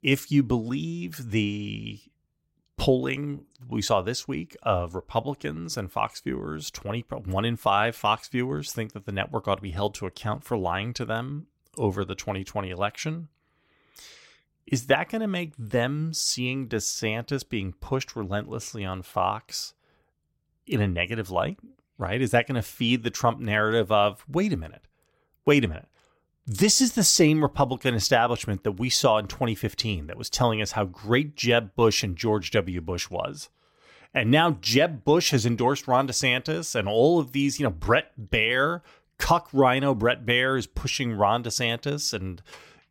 if you believe the polling we saw this week of Republicans and Fox viewers, 20, one in five Fox viewers think that the network ought to be held to account for lying to them over the 2020 election is that going to make them seeing DeSantis being pushed relentlessly on Fox in a negative light right is that going to feed the Trump narrative of wait a minute wait a minute this is the same republican establishment that we saw in 2015 that was telling us how great Jeb Bush and George W Bush was and now Jeb Bush has endorsed Ron DeSantis and all of these you know Brett Baer Cuck Rhino Brett Bear is pushing Ron DeSantis, and